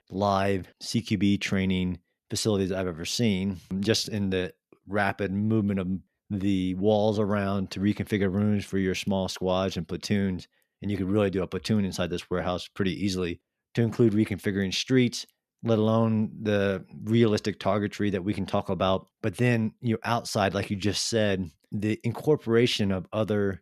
live CQB training facilities I've ever seen. Just in the rapid movement of the walls around to reconfigure rooms for your small squads and platoons and you could really do a platoon inside this warehouse pretty easily to include reconfiguring streets let alone the realistic targetry that we can talk about but then you know, outside like you just said the incorporation of other